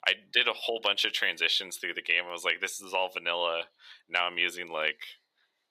I did a whole bunch of transitions through the game. I was like, this is all vanilla. Now I'm using like